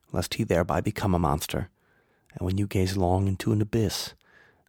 lest he thereby become a monster. And when you gaze long into an abyss,